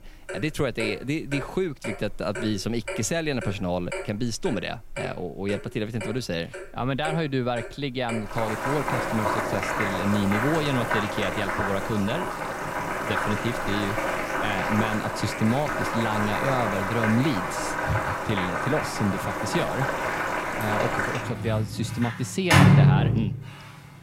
Det tror jag att det är, det är sjukt viktigt att, att vi som icke-säljande personal kan bistå med det och, och hjälpa till. Jag vet inte vad du säger? Ja, men där har ju du verkligen tagit vår customer success till en ny nivå genom att dedikera att hjälpa våra kunder. Definitivt. Det är ju. Men att systematiskt langa över drömleads till, till oss som du faktiskt gör och också att vi har systematiserat det här.